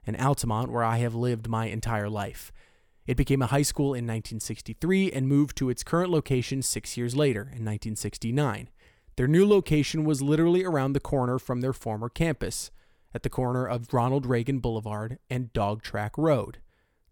and Altamont, where I have lived my entire life. It became a high school in 1963 and moved to its current location six years later, in 1969. Their new location was literally around the corner from their former campus, at the corner of Ronald Reagan Boulevard and Dog Track Road.